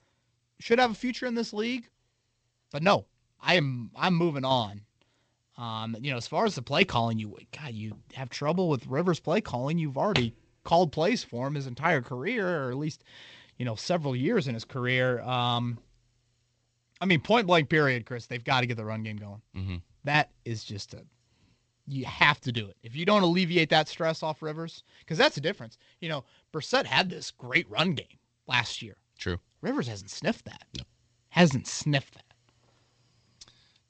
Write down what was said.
Should have a future in this league, but no, I'm I'm moving on. Um, you know, as far as the play calling, you God, you have trouble with Rivers' play calling. You've already called plays for him his entire career, or at least you know several years in his career. Um, I mean, point blank period, Chris. They've got to get the run game going. Mm-hmm. That is just a you have to do it. If you don't alleviate that stress off Rivers, because that's the difference. You know, Brissett had this great run game last year. True. Rivers hasn't sniffed that. No. Hasn't sniffed that